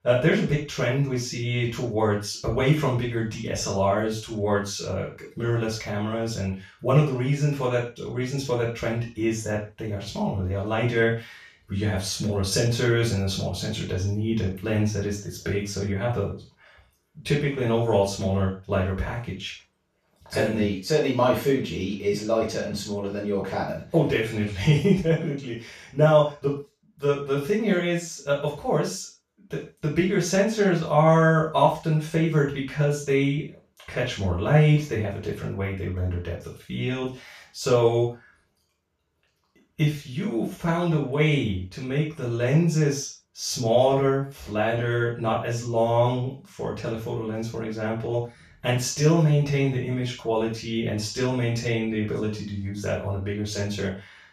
uh, there's a big trend we see towards away from bigger dslrs towards uh, mirrorless cameras and one of the reason for that, reasons for that trend is that they are smaller they are lighter you have smaller sensors and a smaller sensor doesn't need a lens that is this big so you have a typically an overall smaller lighter package Certainly, and then, certainly my fuji is lighter and smaller than your canon. Oh definitely, definitely. Now the the the thing here is uh, of course the, the bigger sensors are often favored because they catch more light, they have a different way they render depth of field. So if you found a way to make the lenses smaller flatter not as long for a telephoto lens for example and still maintain the image quality and still maintain the ability to use that on a bigger sensor